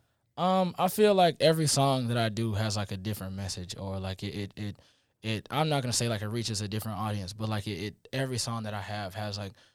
Um, I feel like every song that I do has like a different message, or like it, it, it. it I'm not gonna say like it reaches a different audience, but like it, it every song that I have has like